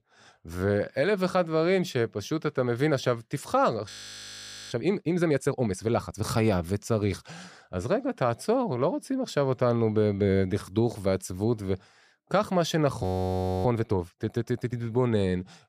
ואלף ואחד דברים שפשוט אתה מבין, עכשיו תבחר, עכשיו אם, אם זה מייצר עומס ולחץ וחייב וצריך, אז רגע תעצור, לא רוצים עכשיו אותנו בדכדוך ועצבות ו... קח מה שנכון וטוב, ת- ת- ת- ת- ת- תתבונן,